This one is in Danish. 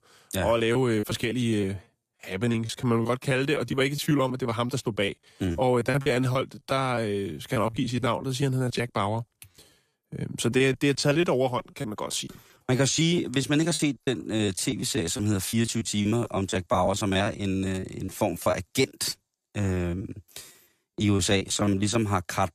ja. og lave øh, forskellige uh, happenings, kan man godt kalde det. Og de var ikke i tvivl om, at det var ham, der stod bag. Mm. Og da han bliver anholdt, der øh, skal han opgive sit navn. Så siger han, at han er Jack Bauer. Så det, det er taget lidt overhånd, kan man godt sige. Man kan sige, hvis man ikke har set den øh, tv-serie, som hedder 24 timer om Jack Bauer, som er en, øh, en form for agent øh, i USA, som ligesom har carte